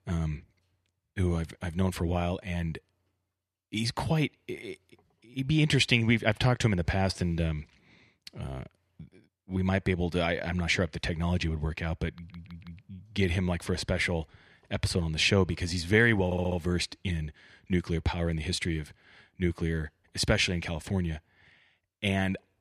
um, who I've, I've known for a while, and he's quite, he'd it, be interesting. We've, I've talked to him in the past, and um, uh, we might be able to, I, I'm not sure if the technology would work out, but get him like for a special episode on the show because he's very well versed in nuclear power and the history of nuclear. Especially in California, and